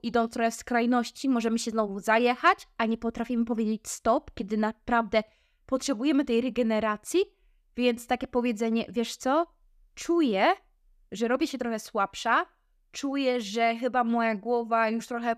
idą trochę w skrajności, możemy się znowu zajechać, a nie potrafimy powiedzieć stop, kiedy naprawdę potrzebujemy tej regeneracji, więc takie powiedzenie, wiesz co? Czuję, że robię się trochę słabsza, czuję, że chyba moja głowa już trochę